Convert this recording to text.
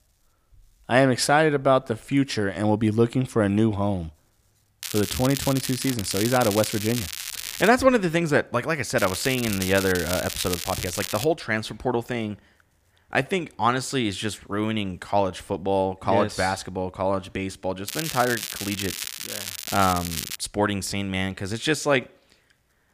I am excited about the future and will be looking for a new home for the 2022 season. So he's out of West Virginia. And that's one of the things that, like, like I said, I was saying in the other uh, episode of the podcast, like the whole transfer portal thing. I think honestly is just ruining college football, college yes. basketball, college baseball, just the entire collegiate yeah. um sporting scene, man. Because it's just like